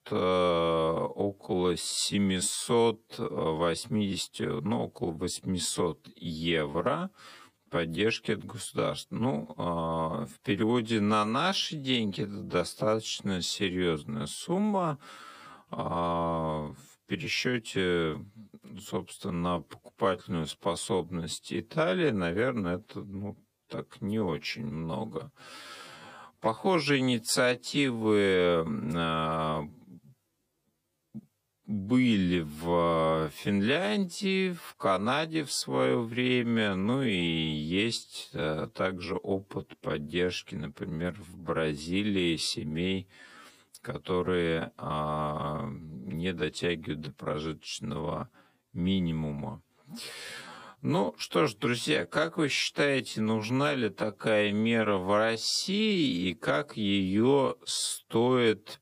около 780, ну, около 800 евро поддержки от государства. Ну, в переводе на наши деньги это достаточно серьезная сумма. В пересчете, собственно, на покупательную способность Италии, наверное, это ну, так не очень много. Похожие инициативы были в Финляндии, в Канаде в свое время. Ну и есть также опыт поддержки, например, в Бразилии семей которые не дотягивают до прожиточного минимума. Ну что ж, друзья, как вы считаете, нужна ли такая мера в России и как ее стоит